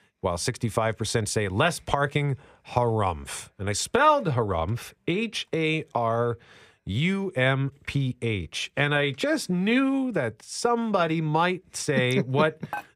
while 65% say less parking, harumph. And I spelled harumph, H-A-R... UMPH. And I just knew that somebody might say what